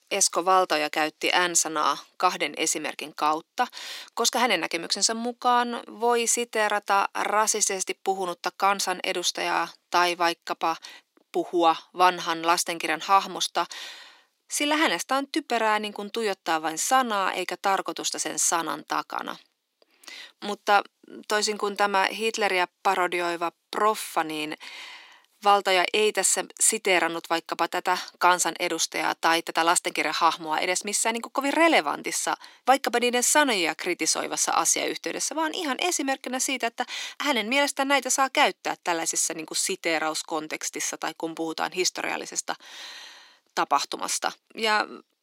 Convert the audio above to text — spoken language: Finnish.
Esko Valtoja käytti N-sanaa kahden esimerkin kautta, koska hänen näkemyksensä mukaan voi siterata rasistisesti puhunutta kansanedustajaa tai vaikkapa puhua vanhan lastenkirjan hahmosta, sillä hänestä on typerää niin kuin tuijottaa vain sanaa eikä tarkoitusta sen sanan takana. Mutta toisin kuin tämä Hitleriä parodioiva proffa, niin Valtoja ei tässä siteerannut vaikkapa tätä kansanedustajaa tai tätä lastenkirjan hahmoa edes missään niin kuin kovin relevantissa, vaikkapa niiden sanoja kritisoivassa asiayhteydessä, vaan ihan esimerkkinä siitä, että hänen mielestään näitä saa käyttää tällaisessa niin siterauskontekstissa tai kun puhutaan historiallisesta tapahtumasta. Ja